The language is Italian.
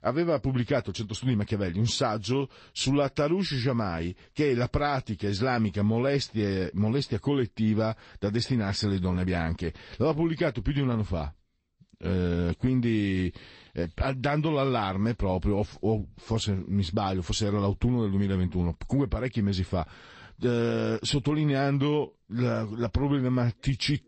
aveva pubblicato Centro Studi di Machiavelli un saggio sulla tarush jamai che è la pratica islamica molestie, molestia collettiva da destinarsi alle donne bianche l'aveva pubblicato più di un anno fa eh, quindi eh, dando l'allarme proprio o, o forse mi sbaglio forse era l'autunno del 2021 comunque parecchi mesi fa eh, sottolineando la, la